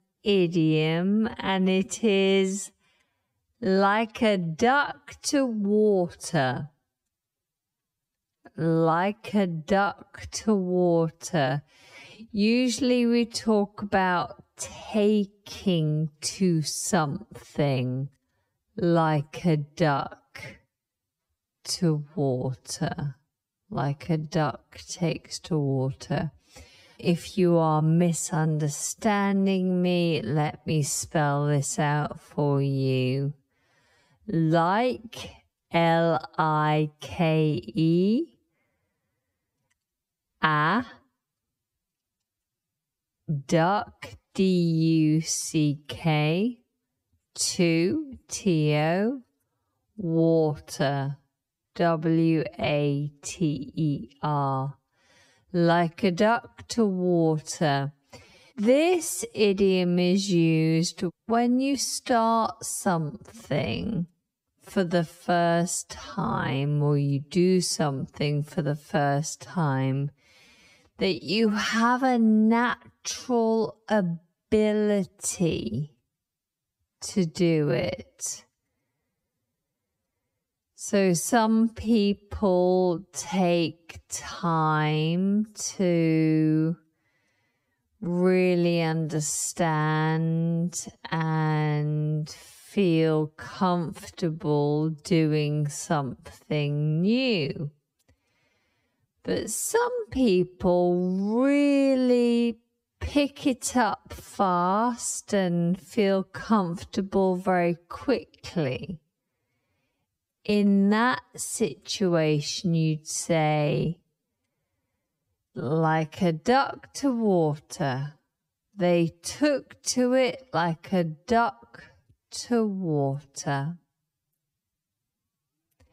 idiom and it is like a duck to water. Like a duck to water. Usually we talk about taking to something like a duck to water. Like a duck takes to water. If you are misunderstanding me, let me spell this out for you. Like L I K E a duck D U C K to T O water. W A T E R, like a duck to water. This idiom is used when you start something for the first time or you do something for the first time that you have a natural ability to do it. So some people take time to really understand and feel comfortable doing something new. But some people really pick it up fast and feel comfortable very quickly. In that situation, you'd say, like a duck to water. They took to it like a duck to water.